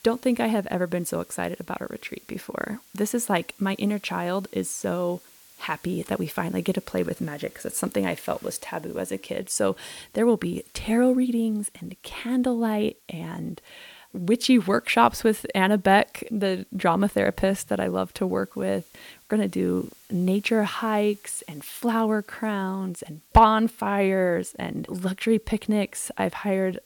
don't think I have ever been so excited about a retreat before. This is like my inner child is so happy that we finally get to play with magic because it's something I felt was taboo as a kid. So there will be tarot readings and candlelight and witchy workshops with Anna Beck, the drama therapist that I love to work with. We're going to do nature hikes and flower crowns and bonfires and luxury picnics. I've hired